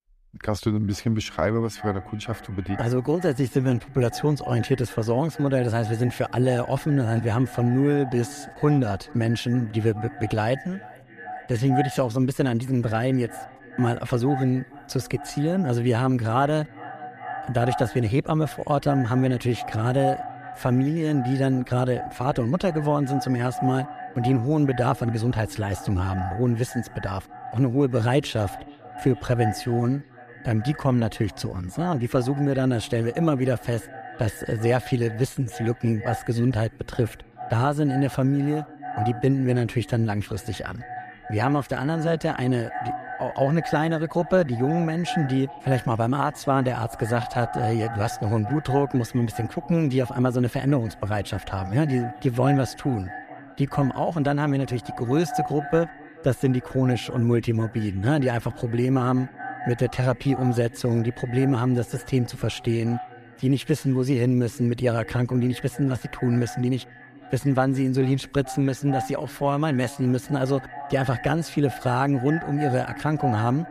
Kannst du ein bisschen beschreiben, was für eine Kundschaft du bedienst? Also grundsätzlich sind wir ein populationsorientiertes Versorgungsmodell. Das heißt, wir sind für alle offen. Das heißt, wir haben von null bis 100 Menschen, die wir be- begleiten. Deswegen würde ich auch so ein bisschen an diesen dreien jetzt mal versuchen zu skizzieren. Also wir haben gerade, dadurch, dass wir eine Hebamme vor Ort haben, haben wir natürlich gerade Familien, die dann gerade Vater und Mutter geworden sind zum ersten Mal und die einen hohen Bedarf an Gesundheitsleistung haben und hohen Wissensbedarf, auch eine hohe Bereitschaft für Prävention, die kommen natürlich zu uns. Und die versuchen wir dann, da stellen wir immer wieder fest, dass sehr viele Wissenslücken, was Gesundheit betrifft, da sind in der Familie und die binden wir natürlich dann langfristig an. Wir haben auf der anderen Seite eine, die, auch eine kleinere Gruppe, die jungen Menschen, die vielleicht mal beim Arzt waren, der Arzt gesagt hat, ey, du hast einen hohen Blutdruck, muss man ein bisschen gucken, die auf einmal so eine Veränderungsbereitschaft haben, ja, die, die wollen was tun. Die kommen auch, und dann haben wir natürlich die größte Gruppe, das sind die chronisch und multimorbiden, ne, die einfach Probleme haben mit der Therapieumsetzung, die Probleme haben, das System zu verstehen, die nicht wissen, wo sie hin müssen mit ihrer Erkrankung, die nicht wissen, was sie tun müssen, die nicht wissen, wann sie Insulin spritzen müssen, dass sie auch vorher mal messen müssen, also, die einfach ganz viele Fragen rund um ihre Erkrankung haben,